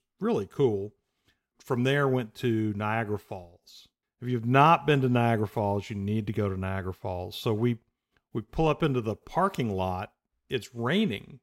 really cool. From there went to Niagara Falls. If you've not been to Niagara Falls, you need to go to Niagara Falls. So we we pull up into the parking lot. It's raining.